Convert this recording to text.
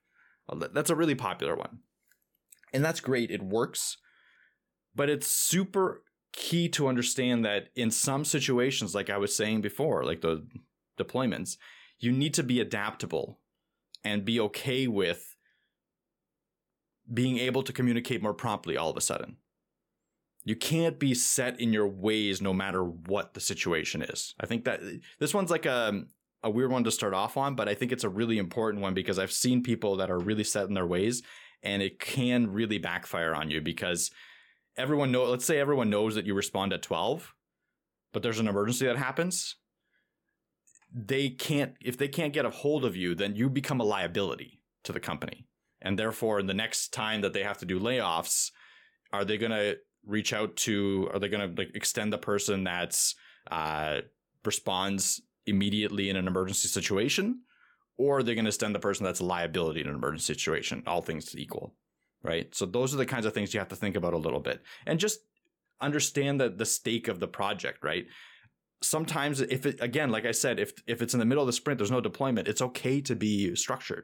Well, that's a really popular one, and that's great. It works, but it's super key to understand that in some situations, like I was saying before, like the deployments, you need to be adaptable. And be okay with being able to communicate more promptly all of a sudden. You can't be set in your ways no matter what the situation is. I think that this one's like a, a weird one to start off on, but I think it's a really important one because I've seen people that are really set in their ways and it can really backfire on you because everyone knows, let's say everyone knows that you respond at 12, but there's an emergency that happens they can't if they can't get a hold of you, then you become a liability to the company. And therefore in the next time that they have to do layoffs, are they gonna reach out to are they gonna like extend the person that's uh, responds immediately in an emergency situation, or are they gonna extend the person that's a liability in an emergency situation, all things equal. Right? So those are the kinds of things you have to think about a little bit. And just understand that the stake of the project, right? Sometimes, if it, again, like I said, if if it's in the middle of the sprint, there's no deployment. It's okay to be